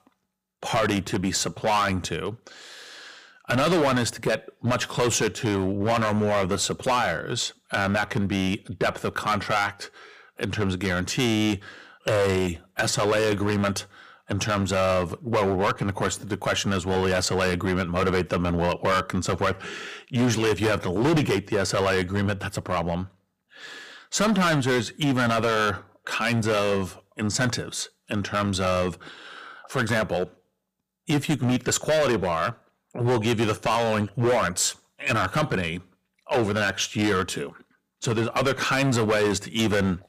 party to be supplying to another one is to get much closer to one or more of the suppliers and that can be depth of contract in terms of guarantee a sla agreement in terms of what will work and of course the question is will the sla agreement motivate them and will it work and so forth usually if you have to litigate the sla agreement that's a problem Sometimes there's even other kinds of incentives in terms of, for example, if you meet this quality bar, we'll give you the following warrants in our company over the next year or two. So there's other kinds of ways to even